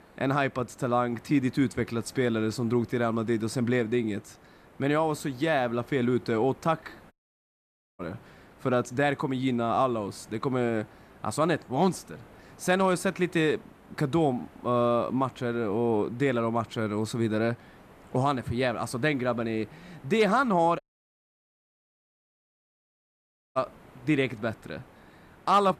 en hypad talang, tidigt utvecklad spelare som drog till Real Madrid och sen blev det inget. Men jag var så jävla fel ute och tack var det. För att det kommer gynna alla oss. Det kommer... Alltså han är ett monster. Sen har jag sett lite Kadom-matcher uh, och delar av matcher och så vidare. Och han är för jävla, Alltså den grabben är... Det han har alla direkt bättre. Alla